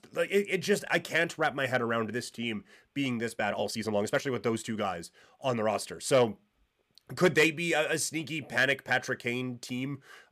like it, it just I can't wrap my head around this team being this bad all season long, especially with those two guys on the roster. So could they be a, a sneaky panic Patrick Kane team?